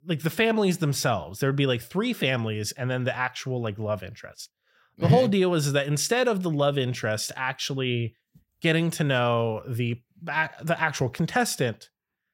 like the families themselves. There would be like three families, and then the actual like love interest. The mm-hmm. whole deal was that instead of the love interest actually getting to know the the actual contestant,